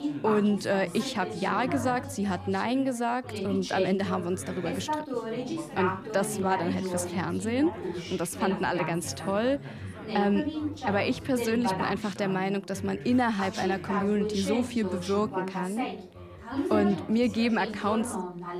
Und äh, ich habe Ja gesagt, sie hat Nein gesagt und am Ende haben wir uns darüber gestritten. Und das war dann halt fürs Fernsehen und das fanden alle ganz toll. Ähm, aber ich persönlich bin einfach der Meinung, dass man innerhalb einer Community so viel bewirken kann und mir geben Accounts,